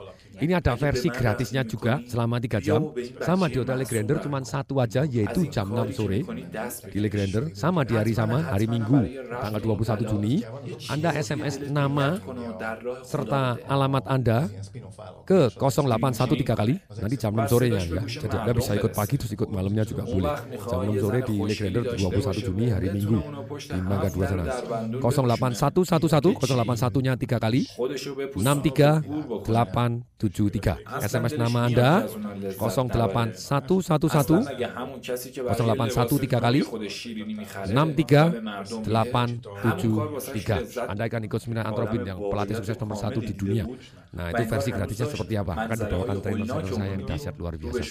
ini ada versi gratisnya juga selama 3 jam. Sama di Hotel Legrander cuma satu aja yaitu jam 6 sore. Mm-hmm. Di Legrander sama di hari sama, hari Minggu yep. tanggal 21 Juni, Anda SMS nama serta alamat Anda ke 0813 kali. Nanti jam 6 sorenya ya. Jadi Anda bisa ikut pagi terus ikut malamnya juga boleh. Jam 6 sore di Legrander 21 Juni hari Minggu di Mangga Dua Sanan. 08111, 081 nya 3 kali. 63 873 SMS nama Anda 08111 0813 kali 63873 Anda akan ikut seminar antropin yang pelatih sukses nomor 1 di dunia nah itu versi gratisnya seperti apa akan dibawakan trainer trainer saya yang dahsyat luar biasa